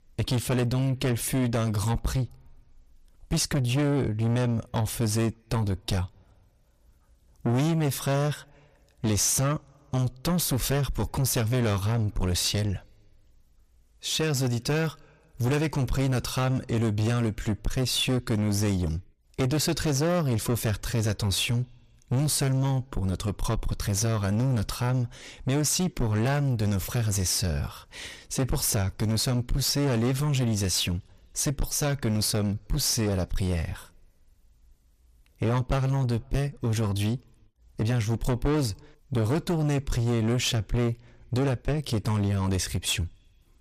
et qu'il fallait donc qu'elle fût d'un grand prix, puisque Dieu lui-même en faisait tant de cas. Oui, mes frères, les saints ont tant souffert pour conserver leur âme pour le ciel. Chers auditeurs, vous l'avez compris, notre âme est le bien le plus précieux que nous ayons, et de ce trésor, il faut faire très attention. Non seulement pour notre propre trésor à nous, notre âme, mais aussi pour l'âme de nos frères et sœurs. C'est pour ça que nous sommes poussés à l'évangélisation. C'est pour ça que nous sommes poussés à la prière. Et en parlant de paix aujourd'hui, eh bien, je vous propose de retourner prier le chapelet de la paix qui est en lien en description.